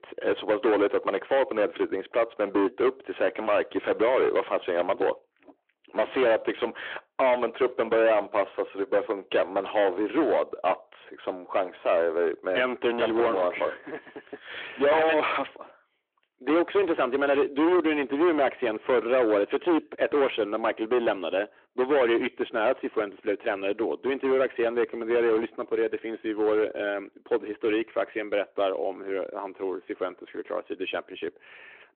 eh, så pass dåligt att man är kvar på nedflyttningsplats. Men en bit upp till säker mark i februari, vad så gör man då? Man ser att liksom, ja men truppen börjar anpassa sig och det börjar funka. Men har vi råd att liksom, chansa? Med, med Enter Neil Warnock. Det är också intressant, jag menar, du gjorde en intervju med Axén förra året, för typ ett år sedan när Michael Bee lämnade, då var det ju ytterst nära att Sifuentes blev tränare då. Du intervjuade Axen vi rekommenderar er att lyssna på det, det finns i vår eh, poddhistorik, för Axien berättar om hur han tror Sifuentes skulle klara sig i The Championship.